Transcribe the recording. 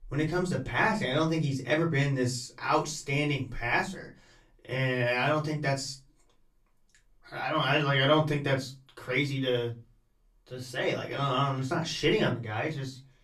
when it comes to passing i don't think he's ever been this outstanding passer and i don't think that's I don't. I, like. I don't think that's crazy to, to say. Like, I don't. I don't it's not shitting on the guy. It's